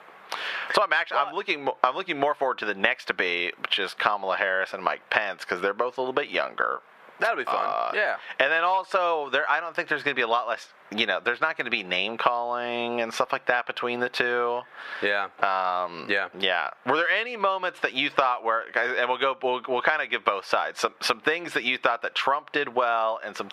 So I'm actually what? I'm looking I'm looking more forward to the next debate, which is Kamala Harris and Mike Pence, because they're both a little bit younger. That'll be fun. Uh, yeah. And then also there I don't think there's going to be a lot less. You know, there's not going to be name calling and stuff like that between the two. Yeah. Um, yeah. Yeah. Were there any moments that you thought were and we'll go we'll, we'll kind of give both sides some, some things that you thought that Trump did well and some